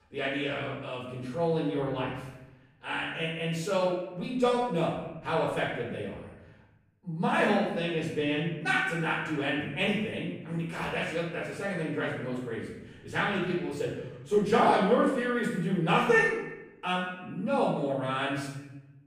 the idea of, of controlling your life uh, and, and so we don't know how effective they are my whole thing has been not to not do anything i mean god that's the, that's the second thing that drives me most crazy is how many people have said so john your theory is to do nothing um, no morons